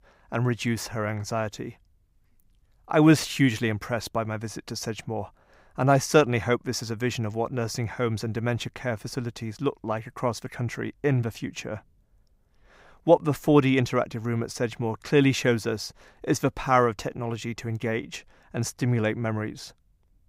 and reduce her anxiety. I was hugely impressed by my visit to Sedgemoor, and I certainly hope this is a vision of what nursing homes and dementia care facilities look like across the country in the future. What the 4D interactive room at Sedgemoor clearly shows us is the power of technology to engage and stimulate memories.